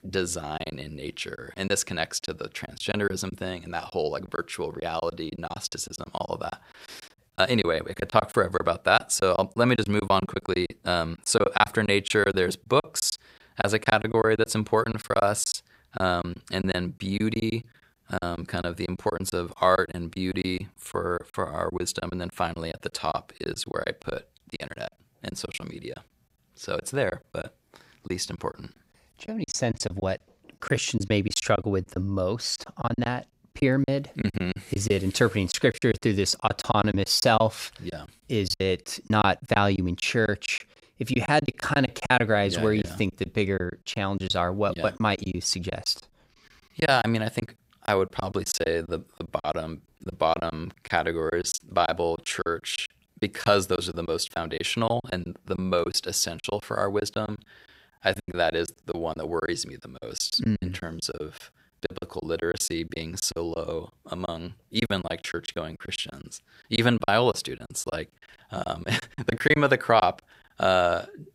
design in nature. And this connects to the transgenderism thing and that whole like virtual reality, Gnosticism, all of that. Uh, anyway, we could talk forever about that. So I'll, let me just move on quickly. Um, so after nature, there's books as a category that's important for us. Um, and then beauty. Um, kind of the importance of art and beauty for for our wisdom, and then finally at the top is where I put the internet and social media. So it's there, but least important. Do you have any sense of what Christians maybe struggle with the most on that pyramid? Mm-hmm. Is it interpreting Scripture through this autonomous self? Yeah. Is it not valuing church? If you had to kind of categorize yeah, where you yeah. think the bigger challenges are, what, yeah. what might you suggest? Yeah, I mean, I think. I would probably say the the bottom the bottom categories Bible Church because those are the most foundational and the most essential for our wisdom. I think that is the one that worries me the most mm. in terms of biblical literacy being so low among even like church going Christians, even Biola students like um, the cream of the crop uh,